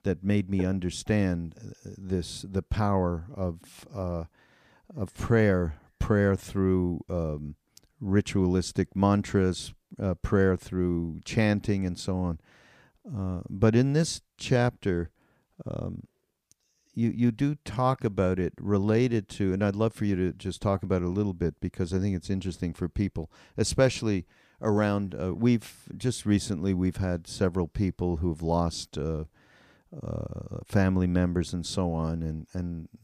that made me understand this, the power of uh, of prayer, prayer through um, ritualistic mantras, uh, prayer through chanting and so on. Uh, but in this chapter, um, you you do talk about it related to, and I'd love for you to just talk about it a little bit because I think it's interesting for people, especially, Around uh, we've just recently we've had several people who have lost uh, uh, family members and so on and and